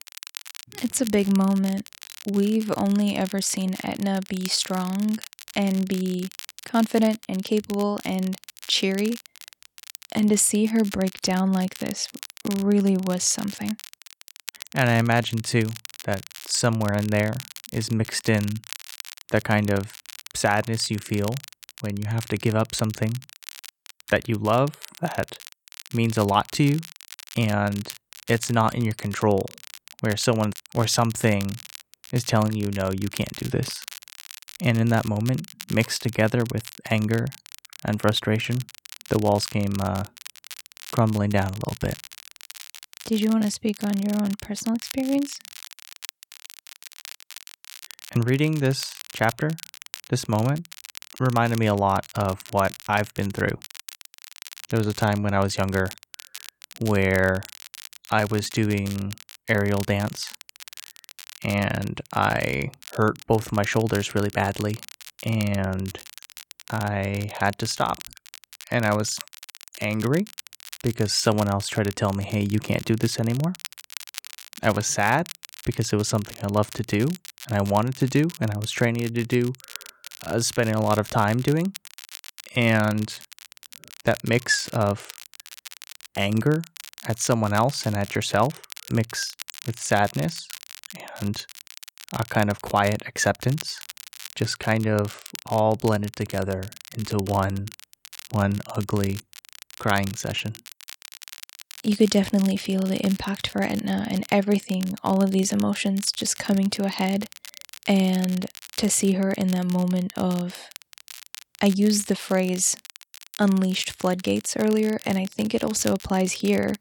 It's a big moment. We've only ever seen Etna be strong and be confident and capable and cheery. And to see her break down like this really was something. And I imagine, too, that somewhere in there is mixed in the kind of sadness you feel when you have to give up something that you love, that means a lot to you, and it's not in your control, where someone or something is telling you, no, you can't do this. And in that moment, mixed together with anger and frustration, the walls came uh, crumbling down a little bit. Did you want to speak on your own personal experience? And reading this chapter, this moment, reminded me a lot of what I've been through. There was a time when I was younger where I was doing aerial dance and i hurt both of my shoulders really badly and i had to stop and i was angry because someone else tried to tell me hey you can't do this anymore i was sad because it was something i loved to do and i wanted to do and i was training to do i was spending a lot of time doing and that mix of anger at someone else and at yourself mixed with sadness and a kind of quiet acceptance just kind of all blended together into one, one ugly crying session. You could definitely feel the impact for Etna and everything, all of these emotions just coming to a head. And to see her in that moment of, I used the phrase unleashed floodgates earlier, and I think it also applies here.